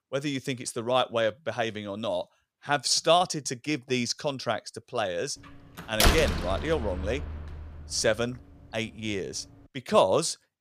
whether you think it's the right way of behaving or not, have started to give these contracts to players. And again, rightly or wrongly, seven, eight years. Because